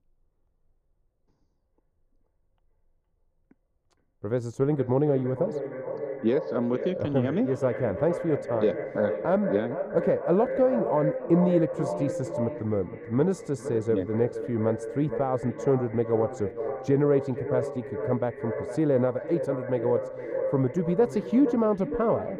Professor Swilling, good morning. Are you with us? Yes, I'm with you. Can you uh, hear me? Yes, I can. Thanks for your time. Yeah. Uh, um, yeah. Okay, a lot going on in the electricity system at the moment. The minister says over yeah. the next few months, 3,200 megawatts of generating capacity could come back from Kusile, another 800 megawatts from Adupi. That's a huge amount of power.